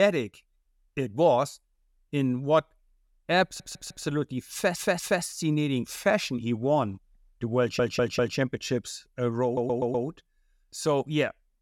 it was in what absolutely fascinating fashion he won the world championships uh, road. So yeah,